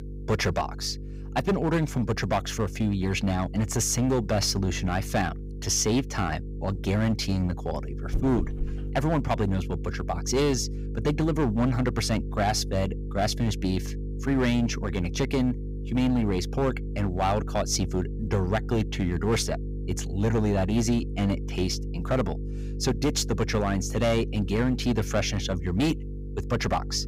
ButcherBox. I've been ordering from ButcherBox for a few years now and it's the single best solution I found to save time while guaranteeing the quality of your food. Everyone probably knows what ButcherBox is, but they deliver 100% grass-fed, grass-finished beef, free-range organic chicken, humanely raised pork, and wild-caught seafood directly to your doorstep. It's literally that easy and it tastes incredible. So ditch the butcher lines today and guarantee the freshness of your meat with ButcherBox.